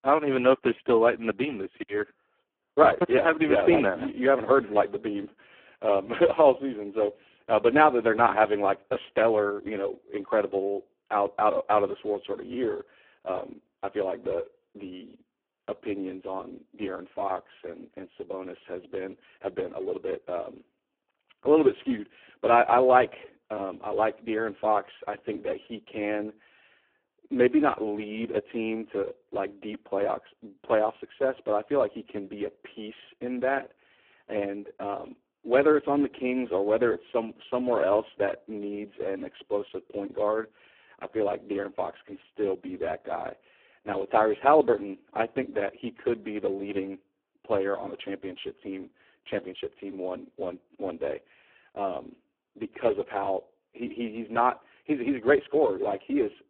I don't even know if they're still lighting the beam this year, right? Yeah, I haven't even yeah, seen like, that. You now. haven't heard light like, the beam um, all season, so. Uh, but now that they're not having like a stellar, you know, incredible out out out of this world sort of year, um, I feel like the the opinions on De'Aaron Fox and, and Sabonis has been have been a little bit um, a little bit skewed. But I like I like, um, like Deer Fox. I think that he can. Maybe not lead a team to like deep playoffs playoff success, but I feel like he can be a piece in that. And um, whether it's on the Kings or whether it's some somewhere else that needs an explosive point guard, I feel like De'Aaron Fox can still be that guy. Now with Tyrese Halliburton, I think that he could be the leading player on a championship team, championship team one one one day, um, because of how. He, he, he's not he's he's a great scorer like he is